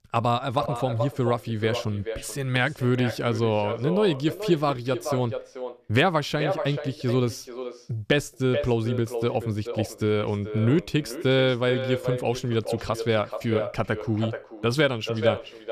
Aber Erwachenform hier für Ruffy wäre schon ein bisschen merkwürdig. Also eine neue Gear 4-Variation wäre wahrscheinlich eigentlich so das. Beste, plausibelste, offensichtlichste und nötigste, weil Gear 5 auch schon wieder zu krass wäre für Katakuri. Das wäre dann schon wieder